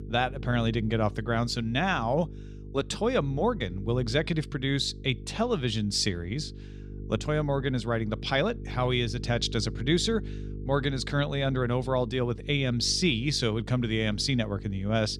That apparently didn't get off the ground. So now Latoya Morgan will executive produce a television series. Latoya Morgan is writing the pilot. Howie is attached as a producer morgan is currently under an overall deal with amc so it would come to the amc network in the us